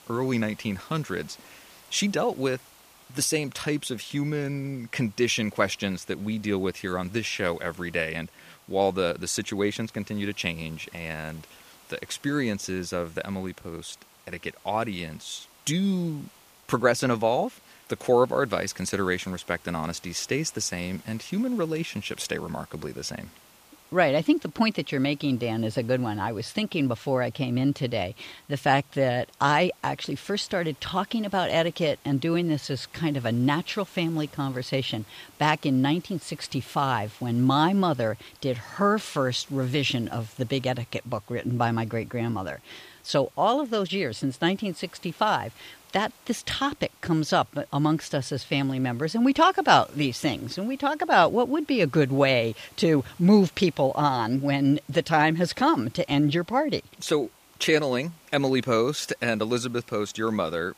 early 1900s, she dealt with the same types of human condition questions that we deal with here on this show every day. And while the, the situations continue to change and the experiences of the Emily Post etiquette audience do progress and evolve, the core of our advice, consideration, respect, and honesty, stays the same, and human relationships stay remarkably the same. Right I think the point that you're making Dan is a good one. I was thinking before I came in today the fact that I actually first started talking about etiquette and doing this as kind of a natural family conversation back in 1965 when my mother did her first revision of the big etiquette book written by my great grandmother so all of those years since 1965 that this topic comes up amongst us as family members and we talk about these things and we talk about what would be a good way to move people on when the time has come to end your party. So channeling Emily Post and Elizabeth Post your mother